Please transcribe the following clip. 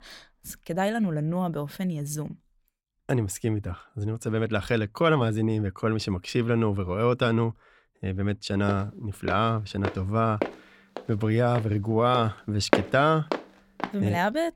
אז כדאי לנו לנוע באופן יזום. אני מסכים איתך. אז אני רוצה באמת לאחל לכל המאזינים וכל מי שמקשיב לנו ורואה אותנו, באמת שנה נפלאה, שנה טובה, ובריאה, ורגועה, ושקטה. ומלאה